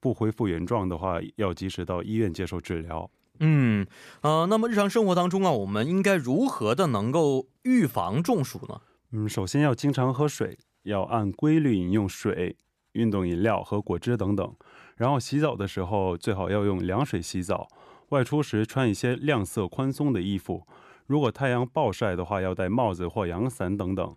不恢复原状的话，要及时到医院接受治疗。嗯，呃，那么日常生活当中啊，我们应该如何的能够预防中暑呢？嗯，首先要经常喝水，要按规律饮用水。运动饮料和果汁等等，然后洗澡的时候最好要用凉水洗澡。外出时穿一些亮色宽松的衣服，如果太阳暴晒的话，要戴帽子或阳伞等等